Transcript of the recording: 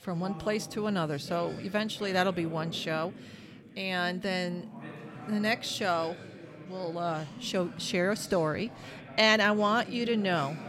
from one place to another so eventually that'll be one show and then the next show we'll uh show, share a story and i want you to know